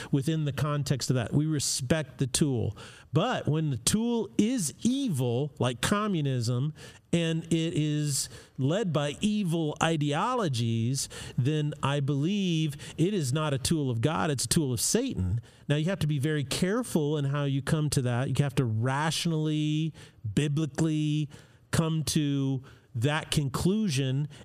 within the context of that. We respect the tool. But when the tool is evil, like communism, and it is led by evil ideologies, then I believe it is not a tool of God. It's a tool of Satan. Now, you have to be very careful in how you come to that. You have to rationally, biblically come to that conclusion